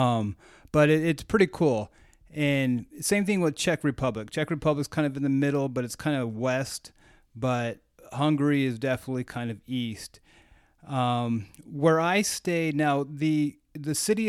but it, it's pretty cool and same thing with czech republic czech Republic's kind of in the middle but it's kind of west but hungary is definitely kind of east um where i stay now the the city